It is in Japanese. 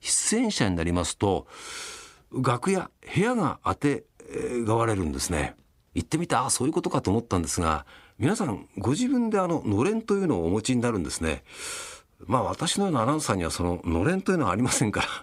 出演者になりますと、楽屋、部屋が当てが割れるんですね。行ってみて、あそういうことかと思ったんですが、皆さん、ご自分であの、のれんというのをお持ちになるんですね。まあ、私のようなアナウンサーにはその、のれんというのはありませんから